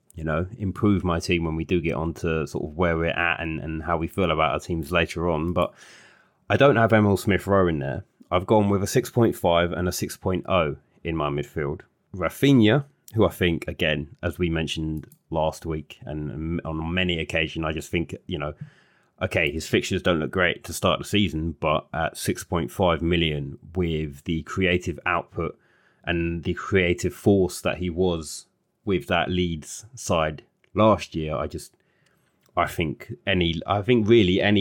you know improve my team when we do get on to sort of where we're at and, and how we feel about our teams later on but I don't have Emil Smith-Rowe in there I've gone with a 6.5 and a 6.0 in my midfield Rafinha who I think again, as we mentioned last week and on many occasions, I just think you know, okay, his fixtures don't look great to start the season, but at six point five million, with the creative output and the creative force that he was with that Leeds side last year, I just, I think any, I think really